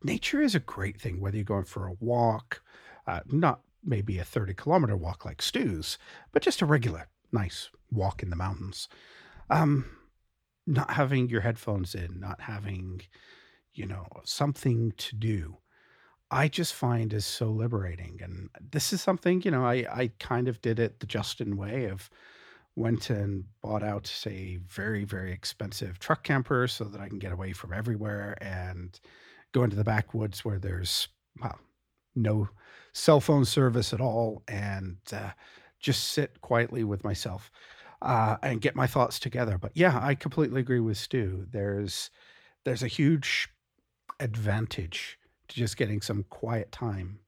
Nature is a great thing, whether you're going for a walk, uh, not maybe a thirty kilometer walk like Stu's, but just a regular, nice walk in the mountains. Um not having your headphones in, not having, you know, something to do, I just find is so liberating. And this is something, you know, I, I kind of did it the Justin way of went and bought out a very, very expensive truck camper so that I can get away from everywhere and go into the backwoods where there's well, no cell phone service at all and uh, just sit quietly with myself. Uh, and get my thoughts together but yeah i completely agree with stu there's there's a huge advantage to just getting some quiet time